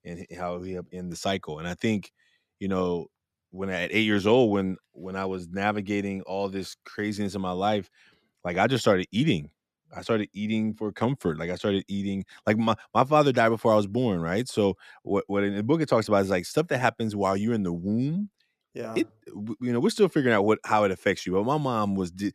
and how we in the cycle. And I think, you know, when at eight years old, when when I was navigating all this craziness in my life, like I just started eating. I started eating for comfort. Like I started eating. Like my my father died before I was born, right? So what what in the book it talks about is like stuff that happens while you're in the womb. Yeah, it, you know we're still figuring out what how it affects you. But my mom